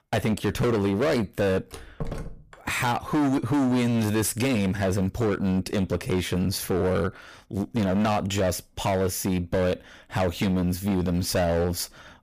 I think you're totally right that how who who wins this game has important implications for you know not just policy but how humans view themselves.